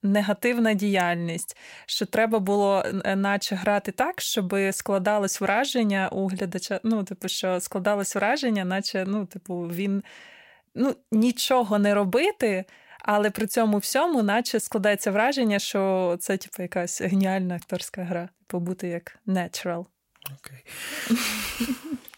негативна діяльність, що треба було, наче грати так, щоб складалось враження у глядача, Ну, типу, що складалось враження, наче, ну, типу, він ну, нічого не робити, але при цьому всьому, наче складається враження, що це, типу, якась геніальна акторська гра, побути як natural. Окей. Okay.